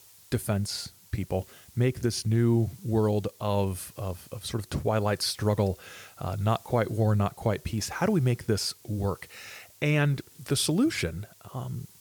defense people, make this new world of, of, of sort of twilight struggle, uh, not quite war, not quite peace, how do we make this work? And the solution um,